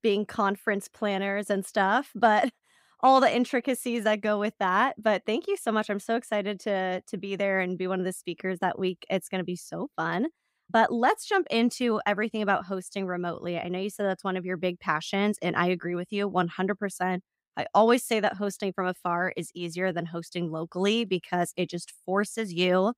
being conference planners and stuff, but all the intricacies that go with that. But thank you so much. I'm so excited to to be there and be one of the speakers that week. It's going to be so fun. But let's jump into everything about hosting remotely. I know you said that's one of your big passions and I agree with you 100%. I always say that hosting from afar is easier than hosting locally because it just forces you